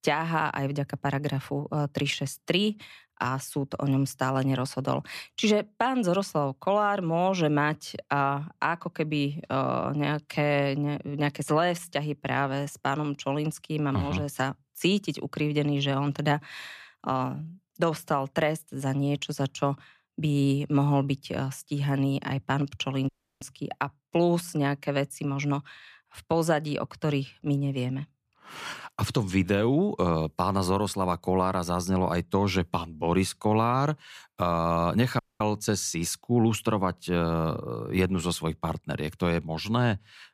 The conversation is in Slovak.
ťahá aj vďaka paragrafu 363 a súd o ňom stále nerozhodol. Čiže pán Zoroslav Kolár môže mať a, ako keby a, nejaké, nejaké, zlé vzťahy práve s pánom Čolinským a môže sa cítiť ukrivdený, že on teda a, dostal trest za niečo, za čo by mohol byť stíhaný aj pán Čolinský a plus nejaké veci možno v pozadí, o ktorých my nevieme. A v tom videu pána Zoroslava Kolára zaznelo aj to, že pán Boris Kolár nechal cez sísku lustrovať jednu zo svojich partneriek. To je možné?